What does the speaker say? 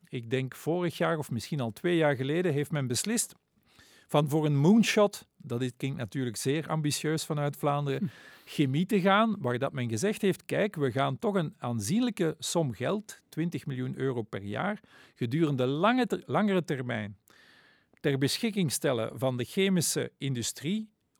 ik denk vorig jaar, of misschien al twee jaar geleden, heeft men beslist van voor een moonshot dat klinkt natuurlijk zeer ambitieus vanuit Vlaanderen, chemie te gaan, waar dat men gezegd heeft, kijk, we gaan toch een aanzienlijke som geld, 20 miljoen euro per jaar, gedurende lange ter, langere termijn, ter beschikking stellen van de chemische industrie,